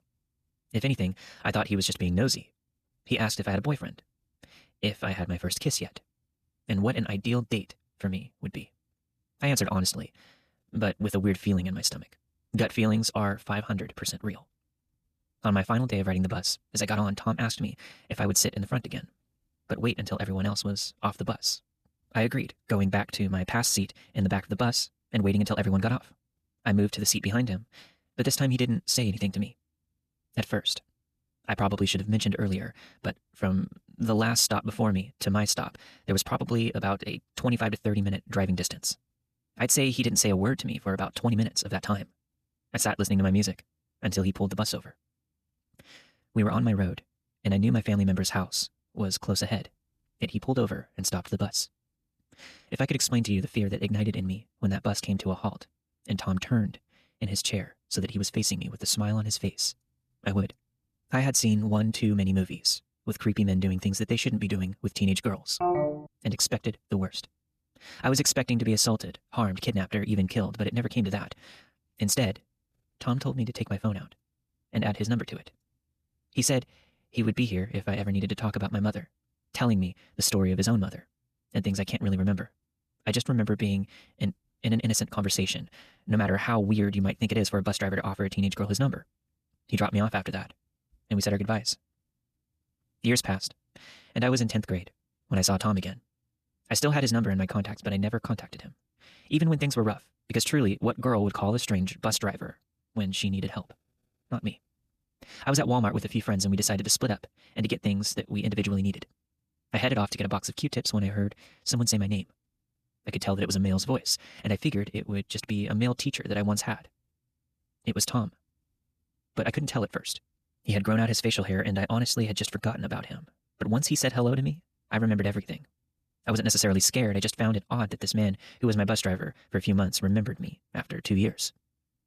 If anything, I thought he was just being nosy. He asked if I had a boyfriend, if I had my first kiss yet, and what an ideal date for me would be. I answered honestly, but with a weird feeling in my stomach. Gut feelings are 500% real. On my final day of riding the bus, as I got on, Tom asked me if I would sit in the front again, but wait until everyone else was off the bus. I agreed, going back to my past seat in the back of the bus and waiting until everyone got off. I moved to the seat behind him, but this time he didn't say anything to me. At first, I probably should have mentioned earlier, but from the last stop before me to my stop, there was probably about a 25 to 30 minute driving distance. I'd say he didn't say a word to me for about 20 minutes of that time. I sat listening to my music until he pulled the bus over. We were on my road, and I knew my family member's house was close ahead, yet he pulled over. And stopped the bus. If I could explain to you the fear that ignited in me when that bus came to a halt and Tom turned in his chair so that he was facing me with a smile on his face, I would. I had seen one too many movies with creepy men doing things that they shouldn't be doing with teenage girls and expected the worst. I was expecting to be assaulted. Harmed, kidnapped, or even killed, but it never came to that. Instead, Tom told me to take my phone out and add his number to it. He said he would be here if I ever needed to talk about my mother, telling me the story of his own mother and things I can't really remember. I just remember being in, in an innocent conversation, no matter how weird you might think it is for a bus driver to offer a teenage girl his number. He dropped me off after that and we said our goodbyes. Years passed and I was in 10th grade when I saw Tom again. I still had his number in my contacts, but I never contacted him, even when things were rough, because truly what girl would call a strange bus driver when she needed help? Not me. I was at Walmart with a few friends and we decided to split up and to get things that we individually needed. I headed off to get a box of q tips when I heard someone say my name. I could tell that it was a male's voice, and I figured it would just be a male teacher that I once had. It was Tom. But I couldn't tell at first. He had grown out his facial hair, and I honestly had just forgotten about him. But once he said hello to me, I remembered everything. I wasn't necessarily scared. I just found it odd that this man, who was my bus driver for a few months, remembered me after two years.